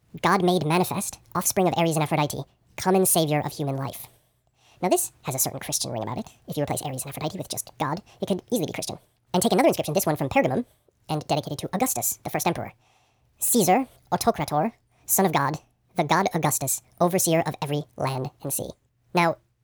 God made manifest, offspring of Ares and Aphrodite, common savior of human life. Now, this has a certain Christian ring about it. If you replace Ares and Aphrodite with just God, it could easily be Christian. And take another inscription, this one from Pergamum, and dedicated to Augustus, the first emperor. Caesar autocrator, son of God, the god Augustus. Overseer of every land and sea. Now,